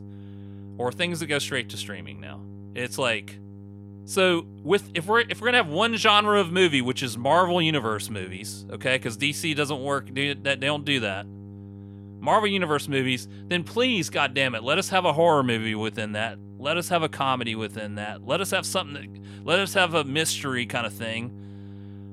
or things that go straight to streaming now it's like so with if we're if we're gonna have one genre of movie which is marvel universe movies okay because dc doesn't work they don't do that marvel universe movies then please goddammit, it let us have a horror movie within that let us have a comedy within that let us have something that let us have a mystery kind of thing